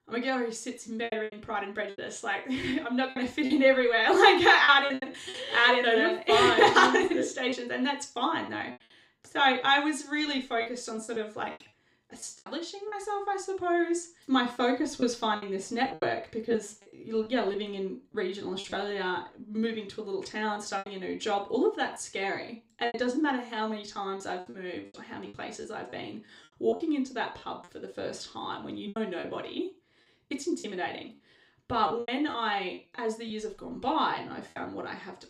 I'm a girl who sits in bed reading Pride and Prejudice. Like, I'm not going to fit in everywhere. Like, out in the, out no, in no, the fine, out in stations. And that's fine, though. So, I, I was really focused on sort of like establishing myself, I suppose. My focus was finding this network because, yeah, living in regional Australia, moving to a little town, starting a new job, all of that's scary. And it doesn't matter how many times I've moved or how many places I've been, walking into that pub for the first time when you know nobody. It's intimidating. But when I, as the years have gone by and i found what I have to